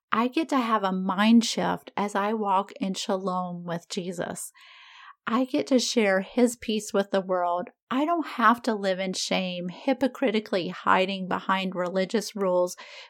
I get to have a mind shift as I walk in shalom with Jesus. I get to share his peace with the world. I don't have to live in shame, hypocritically hiding behind religious rules